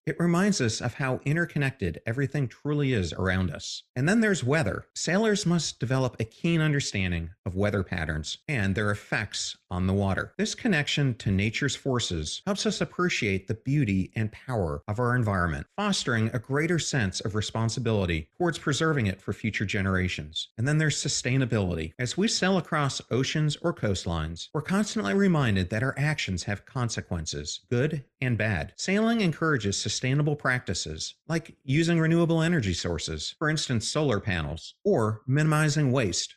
It reminds us of how interconnected everything truly is around us. And then there's weather. Sailors must develop a keen understanding of weather patterns and their effects on the water. This connection to nature's forces helps us appreciate the beauty and power of our environment, fostering a greater sense of responsibility towards preserving it for future generations. And then there's sustainability. As we sail across oceans or coastlines, we're constantly reminded that our actions have consequences, good and bad. Sailing encourages sustainable practices like using renewable energy sources, for instance, solar panels, or minimizing waste